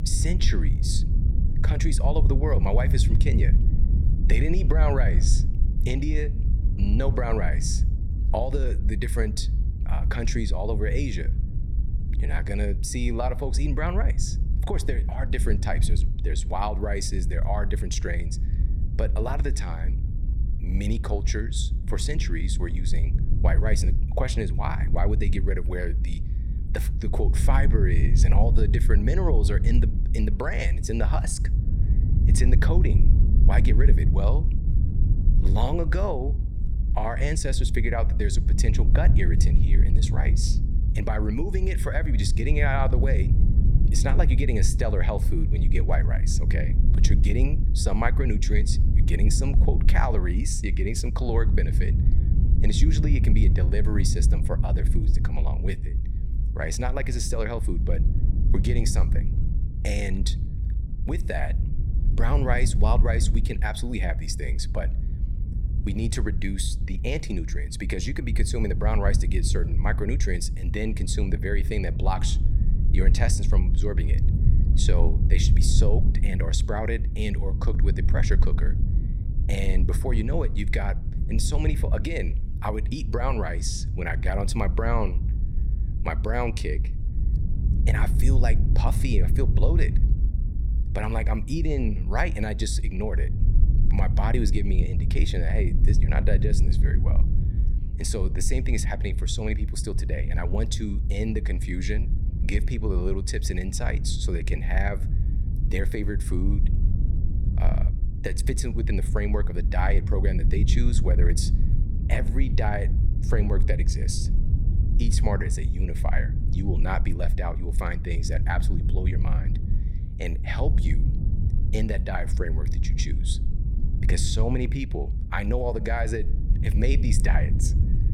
centuries, countries all over the world. My wife is from Kenya. They didn't eat brown rice. India, no brown rice. All the the different uh, countries all over Asia, you're not gonna see a lot of folks eating brown rice. Of course, there are different types. There's there's wild rice,s there are different strains, but a lot of the time, many cultures for centuries were using white rice. And the question is, why? Why would they get rid of where the the, the quote fiber is and all the different minerals are in the in the bran. It's in the husk, it's in the coating. Why get rid of it? Well, long ago, our ancestors figured out that there's a potential gut irritant here in this rice. And by removing it for just getting it out of the way, it's not like you're getting a stellar health food when you get white rice, okay? But you're getting some micronutrients. You're getting some quote calories. You're getting some caloric benefit, and it's usually it can be a delivery system for other foods to come along with it. Right? It's not like it's a stellar health food, but we're getting something. And with that, brown rice, wild rice, we can absolutely have these things, but we need to reduce the anti-nutrients because you could be consuming the brown rice to get certain micronutrients and then consume the very thing that blocks your intestines from absorbing it. So they should be soaked and/or sprouted and/or cooked with a pressure cooker. And before you know it, you've got and so many. Again, I would eat brown rice when I got onto my brown. My brown kick, and I feel like puffy and I feel bloated. But I'm like, I'm eating right, and I just ignored it. My body was giving me an indication that, hey, this, you're not digesting this very well. And so the same thing is happening for so many people still today. And I want to end the confusion, give people the little tips and insights so they can have their favorite food uh, that fits within the framework of the diet program that they choose, whether it's every diet framework that exists. Eat Smarter is a unifier. You will not be left out. You will find things that absolutely blow your mind and help you in that diet framework that you choose. Because so many people, I know all the guys that have made these diets,